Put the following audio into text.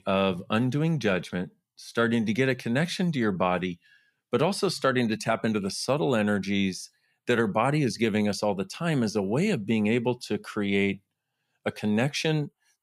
of undoing judgment, starting to get a connection to your body, but also starting to tap into the subtle energies. That our body is giving us all the time as a way of being able to create a connection